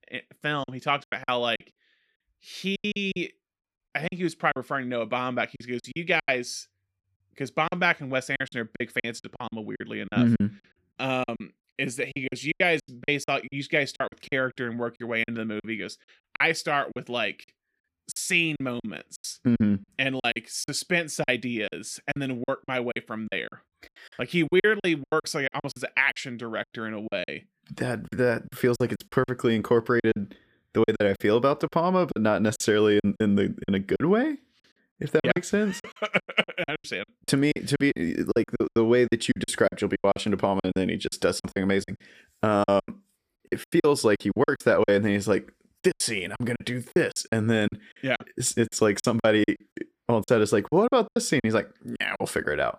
film, he talked about how, like, he I think he was probably referring to Noah Back. He goes, You guys, because Back and Wes Anderson are big fans of De Palma, weirdly enough. Mm-hmm. Um, is that he goes, You guys base all you guys start with character and work your way into the movie. He goes, I start with like scene moments mm-hmm. and like suspense ideas and then work my way from there. Like he weirdly works like almost as an action director in a way. That that feels like it's perfectly incorporated. The way that I feel about De Palma, but not necessarily in in the in a good way, if that yeah. makes sense. I understand. To me, to be like the, the way that you described, you'll be watching De Palma and then he just does something amazing. Um, it feels like he works that way. And then he's like, this scene, I'm going to do this. And then yeah, it's, it's like somebody on set is like, well, what about this scene? And he's like, yeah, we'll figure it out.